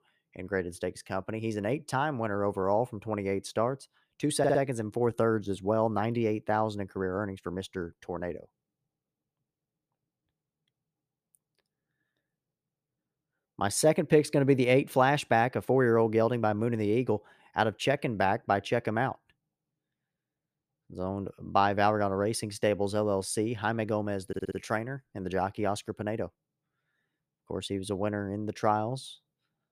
in graded stakes company he's an eight-time winner overall from 28 starts two seconds and four-thirds as well 98 thousand in career earnings for mr tornado my second pick is going to be the eight flashback a four-year-old gelding by moon and the eagle out of check and back by check-em-out Zoned by Valeriano Racing Stables LLC, Jaime Gomez, the trainer, and the jockey, Oscar Pinedo. Of course, he was a winner in the trials